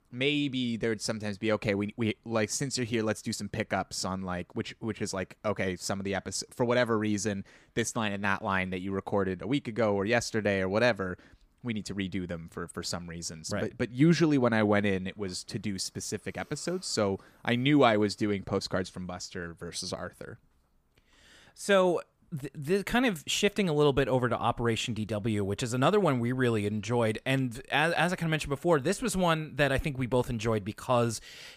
maybe there would sometimes be okay we, we like since you're here let's do some pickups on like which which is like okay some of the episodes for whatever reason this line and that line that you recorded a week ago or yesterday or whatever we need to redo them for, for some reasons right. but, but usually when i went in it was to do specific episodes so i knew i was doing postcards from buster versus arthur so the, the kind of shifting a little bit over to operation DW, which is another one we really enjoyed. And as, as I kind of mentioned before, this was one that I think we both enjoyed because